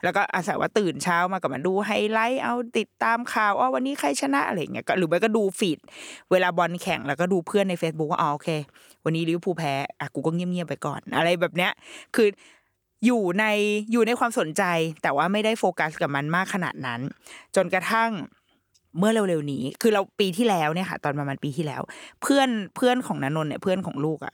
แล้วก็อาศัยว่าตื่นเช้ามากับมนดูไฮไลท์เอาติดตามข่าวว่าวันนี้ใครชนะอะไรเงี้ยหรือม่ก็ดูฟีดเวลาบอลแข่งแล้วก็ดูเพื่อนใน a c e b o o k ว่าอ๋อโอเควันนี้ริวผู้แพ้กูก็เงียบๆไปก่อนอะไรแบบเนี้ยคืออยู่ในอยู่ในความสนใจแต่ว่าไม่ได้โฟกัสกับมันมากขนาดนั้นจนกระทั่งเมื่อเร็วๆนี้คือเราปีที่แล้วเนี่ยค่ะตอนประมาณปีที่แล้วเพื่อนเพื่อนของนันนลเนี่ยเพื่อนของลูกอ่ะ